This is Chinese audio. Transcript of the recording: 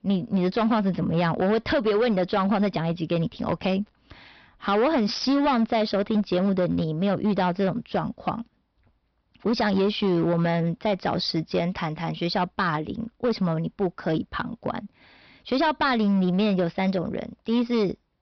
你，你你的状况是怎么样？我会特别问你的状况，再讲一集给你听。OK？好，我很希望在收听节目的你没有遇到这种状况。我想，也许我们在找时间谈谈学校霸凌，为什么你不可以旁观？学校霸凌里面有三种人：第一是